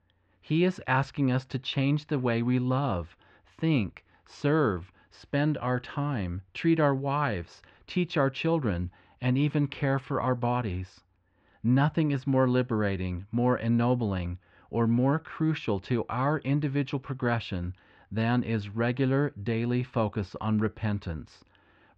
He is asking us to change the way we love, think, serve, spend our time, treat our wives, teach our children, and even care for our bodies. Nothing is more liberating, more ennobling, or more crucial to our individual progression. Than is regular daily focus on repentance.